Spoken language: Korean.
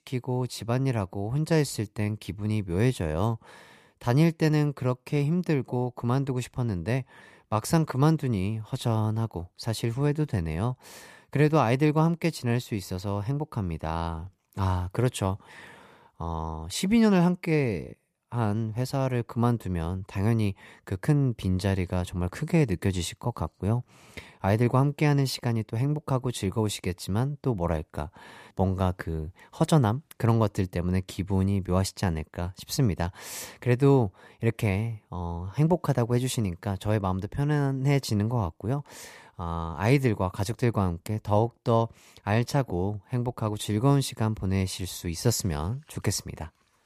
집안일하고 혼자 있을 땐 기분이 묘해져요. 다닐 때는 그렇게 힘들고 그만두고 싶었는데 막상 그만두니 허전하고 사실 후회도 되네요. 그래도 아이들과 함께 지낼 수 있어서 행복합니다. 아, 그렇죠. 어, 12년을 함께 한 회사를 그만두면 당연히 그큰 빈자리가 정말 크게 느껴지실 것 같고요. 아이들과 함께하는 시간이 또 행복하고 즐거우시겠지만 또 뭐랄까. 뭔가 그 허전함? 그런 것들 때문에 기분이 묘하시지 않을까 싶습니다. 그래도 이렇게, 어, 행복하다고 해주시니까 저의 마음도 편안해지는 것 같고요. 아, 어 아이들과 가족들과 함께 더욱더 알차고 행복하고 즐거운 시간 보내실 수 있었으면 좋겠습니다.